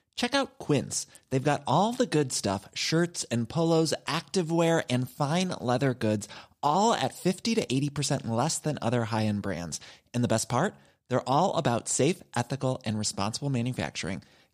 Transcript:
Check out Quince. They've got all the good stuff shirts and polos, activewear, and fine leather goods, all at 50 to 80% less than other high end brands. And the best part? They're all about safe, ethical, and responsible manufacturing.